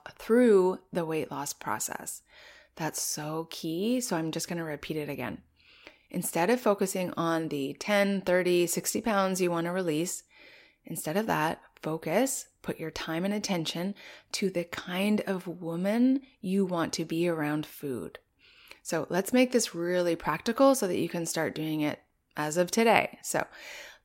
through the weight loss process that's so key so i'm just going to repeat it again instead of focusing on the 10 30 60 pounds you want to release instead of that focus put your time and attention to the kind of woman you want to be around food so let's make this really practical so that you can start doing it as of today so